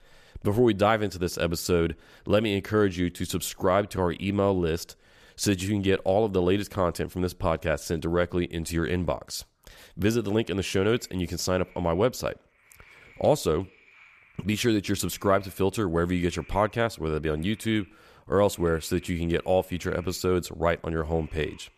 before we dive into this episode let me encourage you to subscribe to our email list so that you can get all of the latest content from this podcast sent directly into your inbox Visit the link in the show notes and you can sign up on my website. Also, be sure that you're subscribed to Filter wherever you get your podcast, whether it be on YouTube or elsewhere, so that you can get all future episodes right on your homepage.